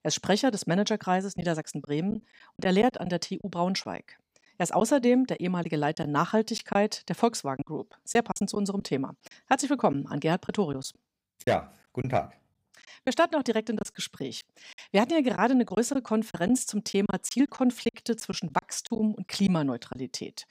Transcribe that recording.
Er ist Sprecher des Managerkreises Niedersachsen-Bremen und er lehrt an der TU Braunschweig. Er ist außerdem der ehemalige Leiter Nachhaltigkeit der Volkswagen Group. Sehr passend zu unserem Thema. Herzlich willkommen an Gerhard Pretorius. Ja, guten Tag. Wir starten auch direkt in das Gespräch. Wir hatten ja gerade eine größere Konferenz zum Thema Zielkonflikte zwischen Wachstum und Klimaneutralität.